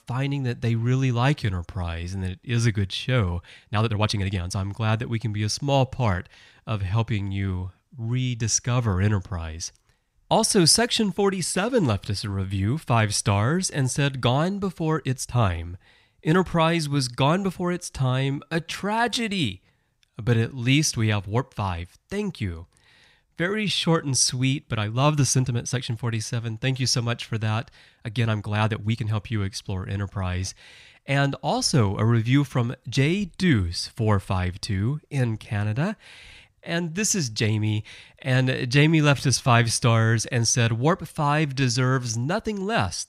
finding that they really like Enterprise and that it is a good show now that they're watching it again so i'm glad that we can be a small part of helping you rediscover enterprise also section 47 left us a review five stars and said gone before its time enterprise was gone before its time a tragedy but at least we have warp 5 thank you very short and sweet but i love the sentiment section 47 thank you so much for that again i'm glad that we can help you explore enterprise and also a review from j deuce 452 in canada and this is jamie and jamie left us five stars and said warp 5 deserves nothing less